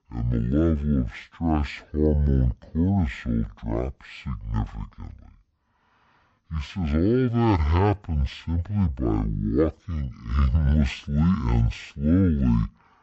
and the level of stress hormone cortisol drops significantly. He says all that happens simply by walking aimlessly and slowly